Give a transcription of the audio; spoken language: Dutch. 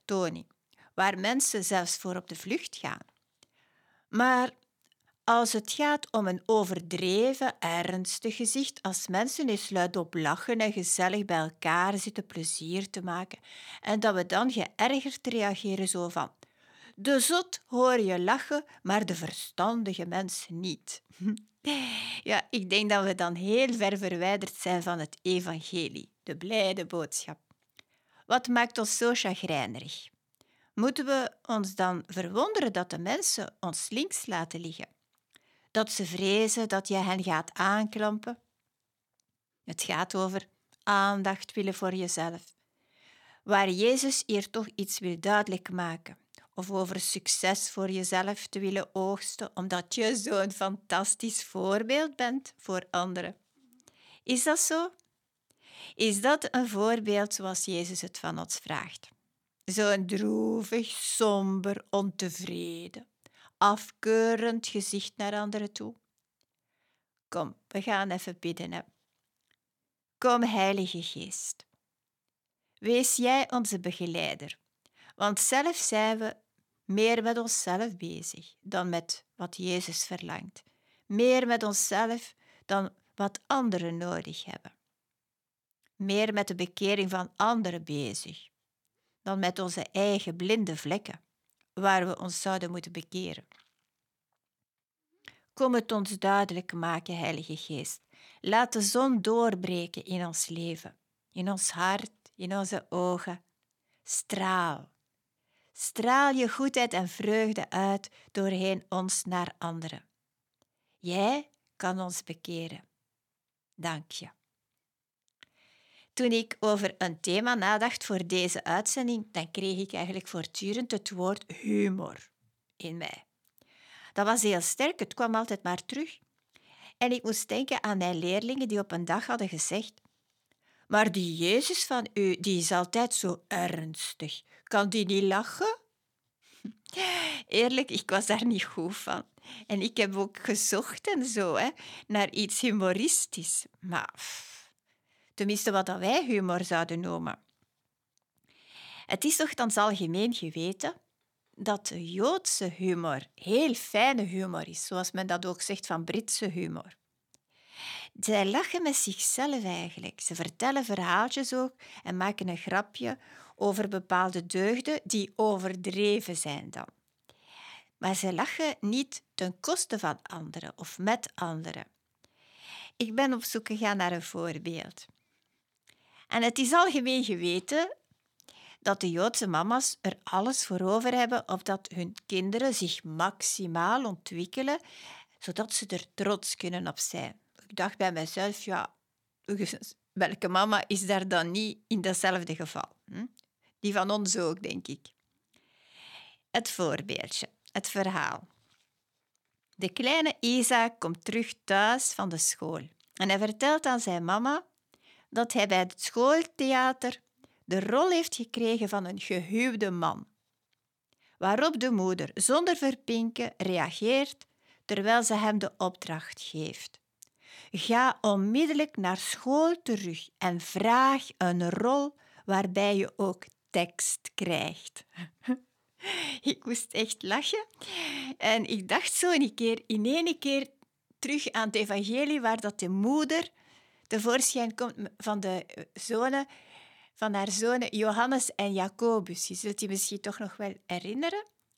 waar mensen zelfs voor op de vlucht gaan. Maar als het gaat om een overdreven, ernstig gezicht, als mensen eens luidop lachen en gezellig bij elkaar zitten plezier te maken, en dat we dan geërgerd reageren zo van. De zot hoor je lachen, maar de verstandige mens niet. Ja, ik denk dat we dan heel ver verwijderd zijn van het Evangelie, de blijde boodschap. Wat maakt ons zo chagrijnerig? Moeten we ons dan verwonderen dat de mensen ons links laten liggen? Dat ze vrezen dat je hen gaat aanklampen? Het gaat over aandacht willen voor jezelf, waar Jezus hier toch iets wil duidelijk maken, of over succes voor jezelf te willen oogsten, omdat je zo'n fantastisch voorbeeld bent voor anderen. Is dat zo? Is dat een voorbeeld zoals Jezus het van ons vraagt? Zo'n droevig, somber, ontevreden, afkeurend gezicht naar anderen toe? Kom, we gaan even bidden. Hè. Kom, Heilige Geest. Wees jij onze begeleider. Want zelf zijn we meer met onszelf bezig dan met wat Jezus verlangt. Meer met onszelf dan wat anderen nodig hebben meer met de bekering van anderen bezig, dan met onze eigen blinde vlekken, waar we ons zouden moeten bekeren. Kom het ons duidelijk maken, Heilige Geest. Laat de zon doorbreken in ons leven, in ons hart, in onze ogen. Straal, straal je goedheid en vreugde uit doorheen ons naar anderen. Jij kan ons bekeren. Dank je. Toen ik over een thema nadacht voor deze uitzending, dan kreeg ik eigenlijk voortdurend het woord humor in mij. Dat was heel sterk, het kwam altijd maar terug. En ik moest denken aan mijn leerlingen die op een dag hadden gezegd Maar die Jezus van u, die is altijd zo ernstig. Kan die niet lachen? Eerlijk, ik was daar niet goed van. En ik heb ook gezocht en zo hè, naar iets humoristisch. Maar... Tenminste, wat wij humor zouden noemen. Het is toch dan algemeen geweten dat de Joodse humor heel fijne humor is, zoals men dat ook zegt van Britse humor. Zij lachen met zichzelf eigenlijk. Ze vertellen verhaaltjes ook en maken een grapje over bepaalde deugden die overdreven zijn dan. Maar ze lachen niet ten koste van anderen of met anderen. Ik ben op zoek gegaan naar een voorbeeld. En het is algemeen geweten dat de Joodse mama's er alles voor over hebben of dat hun kinderen zich maximaal ontwikkelen, zodat ze er trots kunnen op zijn. Ik dacht bij mijzelf ja welke mama is daar dan niet in datzelfde geval? Die van ons ook, denk ik. Het voorbeeldje: het verhaal. De kleine Isa komt terug thuis van de school. En hij vertelt aan zijn mama dat hij bij het schooltheater de rol heeft gekregen van een gehuwde man, waarop de moeder zonder verpinken reageert terwijl ze hem de opdracht geeft. Ga onmiddellijk naar school terug en vraag een rol waarbij je ook tekst krijgt. ik moest echt lachen. En ik dacht zo een keer, in één keer terug aan het evangelie waar dat de moeder... Van de voorschijn komt van haar zonen Johannes en Jacobus. Je zult je misschien toch nog wel herinneren.